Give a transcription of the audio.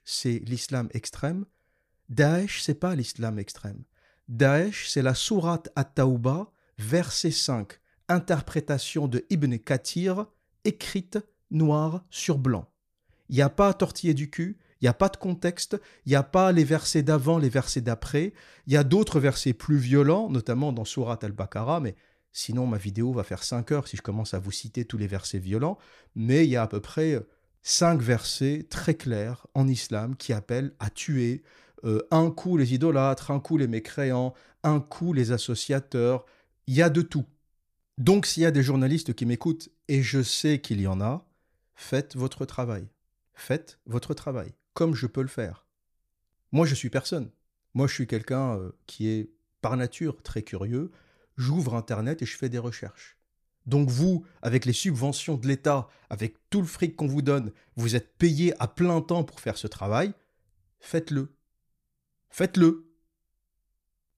c'est l'islam extrême, Daesh, c'est pas l'islam extrême. Daesh, c'est la Sourate At-Tauba, verset 5, interprétation de Ibn Kathir, écrite Noir sur blanc. Il n'y a pas tortillé du cul. Il n'y a pas de contexte. Il n'y a pas les versets d'avant, les versets d'après. Il y a d'autres versets plus violents, notamment dans Surat al-Baqarah. Mais sinon, ma vidéo va faire 5 heures si je commence à vous citer tous les versets violents. Mais il y a à peu près cinq versets très clairs en islam qui appellent à tuer euh, un coup les idolâtres, un coup les mécréants, un coup les associateurs. Il y a de tout. Donc, s'il y a des journalistes qui m'écoutent, et je sais qu'il y en a, Faites votre travail. Faites votre travail, comme je peux le faire. Moi, je ne suis personne. Moi, je suis quelqu'un qui est par nature très curieux. J'ouvre Internet et je fais des recherches. Donc vous, avec les subventions de l'État, avec tout le fric qu'on vous donne, vous êtes payé à plein temps pour faire ce travail. Faites-le. Faites-le.